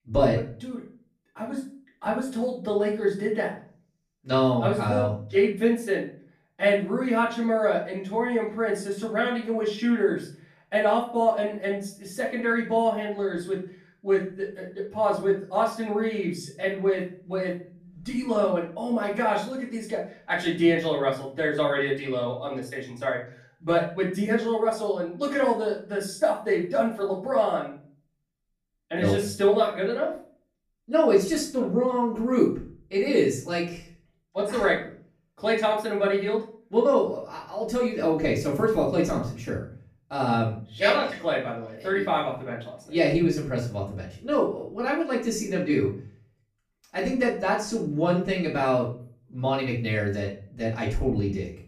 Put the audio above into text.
But dude, I was I was told the Lakers did that. No, I was Kyle. told Gabe Vincent. And Rui Hachimura and Torium Prince, are surrounding him with shooters, and off ball and, and secondary ball handlers with with uh, pause with Austin Reeves and with with D'Lo and oh my gosh, look at these guys! Actually, D'Angelo Russell, there's already a D'Lo on this station. Sorry, but with D'Angelo Russell and look at all the, the stuff they've done for LeBron, and nope. it's just still not good enough. No, it's just the uh, wrong group. It is like, what's the ah. right group? Clay Thompson and Buddy Hield. Well, no, I'll tell you. Okay, so first of all, Clay Thompson, sure. Shout um, yeah, out to Clay, by the way, thirty-five he, off the bench last night. Yeah, he was impressive off the bench. No, what I would like to see them do, I think that that's one thing about Monty McNair that that I totally dig,